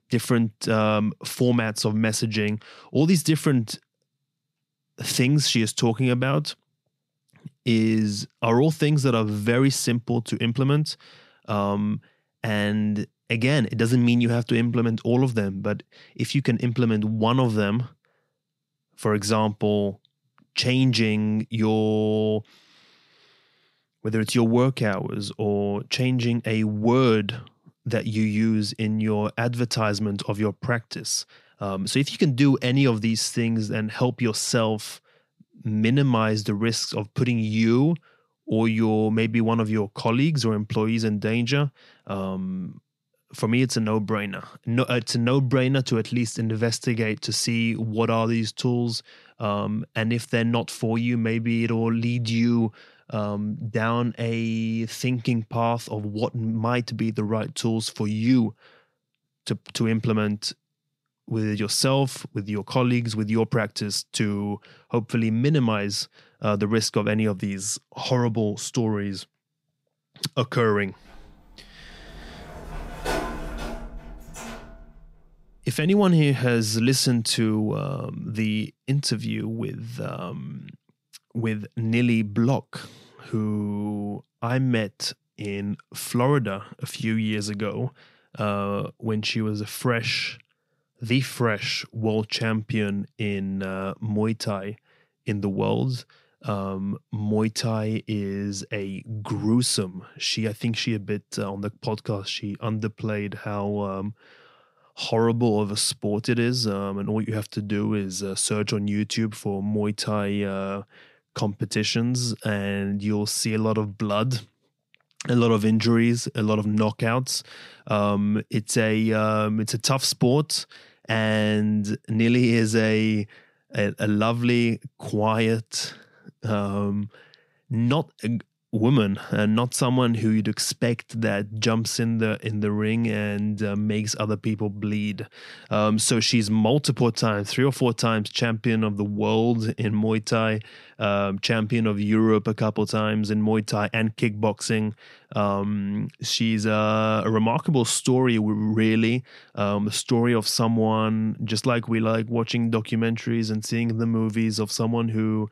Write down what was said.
different um, formats of messaging, all these different things she is talking about is are all things that are very simple to implement. Um, and again, it doesn't mean you have to implement all of them, but if you can implement one of them, for example, changing your whether it's your work hours or changing a word that you use in your advertisement of your practice, um, so if you can do any of these things and help yourself minimize the risks of putting you or your maybe one of your colleagues or employees in danger, um, for me it's a no-brainer. No, it's a no-brainer to at least investigate to see what are these tools um, and if they're not for you, maybe it'll lead you um down a thinking path of what might be the right tools for you to to implement with yourself with your colleagues with your practice to hopefully minimize uh, the risk of any of these horrible stories occurring if anyone here has listened to um the interview with um with Nilly Block, who I met in Florida a few years ago, uh, when she was a fresh, the fresh world champion in uh, Muay Thai, in the world, um, Muay Thai is a gruesome. She, I think, she a bit uh, on the podcast. She underplayed how um, horrible of a sport it is, um, and all you have to do is uh, search on YouTube for Muay Thai. Uh, competitions and you'll see a lot of blood a lot of injuries a lot of knockouts um, it's a um, it's a tough sport and nearly is a a, a lovely quiet um, not a, woman and not someone who you'd expect that jumps in the in the ring and uh, makes other people bleed um, so she's multiple times three or four times champion of the world in muay thai um, champion of europe a couple times in muay thai and kickboxing um, she's a, a remarkable story, really. Um, a story of someone just like we like watching documentaries and seeing the movies of someone who